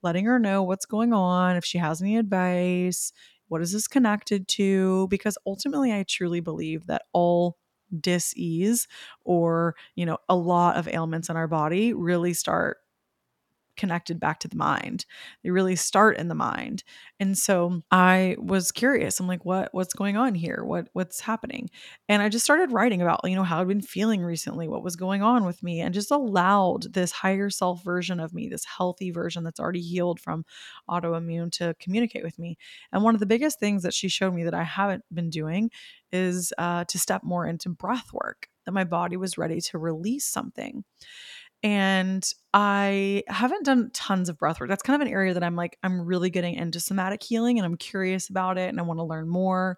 letting her know what's going on, if she has any advice, what is this connected to? Because ultimately, I truly believe that all dis ease or, you know, a lot of ailments in our body really start connected back to the mind they really start in the mind and so i was curious i'm like what what's going on here what what's happening and i just started writing about you know how i'd been feeling recently what was going on with me and just allowed this higher self version of me this healthy version that's already healed from autoimmune to communicate with me and one of the biggest things that she showed me that i haven't been doing is uh, to step more into breath work that my body was ready to release something and I haven't done tons of breath work. That's kind of an area that I'm like, I'm really getting into somatic healing and I'm curious about it and I want to learn more.